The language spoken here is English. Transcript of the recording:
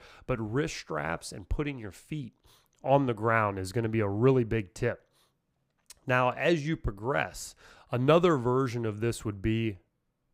But wrist straps and putting your feet on the ground is going to be a really big tip. Now, as you progress, another version of this would be.